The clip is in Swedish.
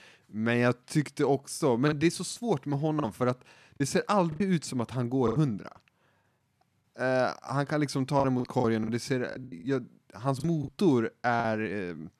men jag tyckte också, men det är så svårt med honom, för att det ser aldrig ut som att han går hundra. Uh, han kan liksom ta det mot korgen och det ser, det, ja, hans motor är, uh,